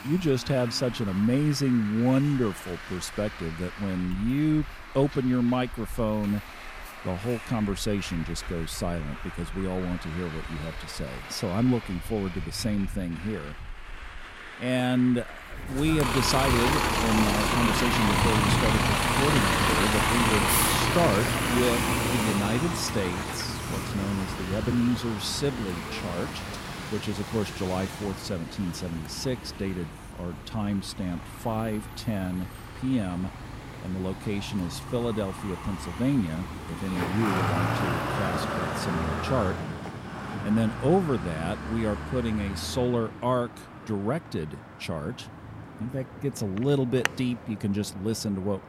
you just have such an amazing, wonderful perspective that when you open your microphone, the whole conversation just goes silent because we all want to hear what you have to say. so i'm looking forward to the same thing here. and we have decided in our conversation before we started recording here that we would start with the united states, what's known as the ebenezer sibley chart, which is, of course, july 4th, 1776, dated or time stamped 5.10 p.m., and the location is philadelphia, pennsylvania if any of you would like to cast that similar chart and then over that we are putting a solar arc directed chart and if that gets a little bit deep you can just listen to what